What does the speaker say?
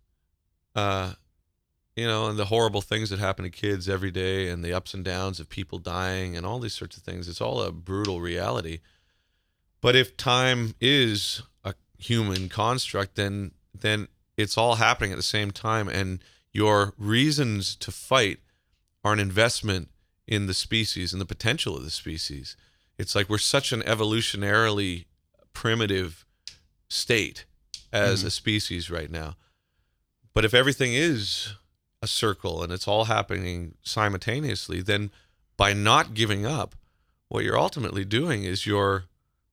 uh, you know, and the horrible things that happen to kids every day, and the ups and downs of people dying, and all these sorts of things. It's all a brutal reality. But if time is a human construct, then then it's all happening at the same time, and your reasons to fight are an investment. In the species and the potential of the species. It's like we're such an evolutionarily primitive state as mm-hmm. a species right now. But if everything is a circle and it's all happening simultaneously, then by not giving up, what you're ultimately doing is you're